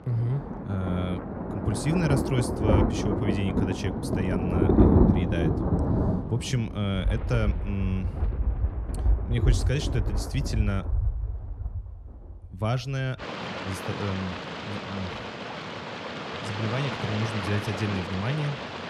угу. компульсивное расстройство пищевого поведения, когда человек постоянно переедает. В общем, это мне хочется сказать, что это действительно важное заболевание, которому нужно уделять отдельное внимание.